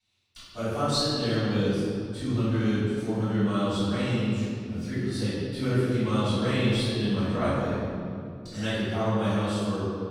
but if i'm sitting there with 200 400 miles of range you know three let's say 250 miles of range sitting in my driveway and i could power my house for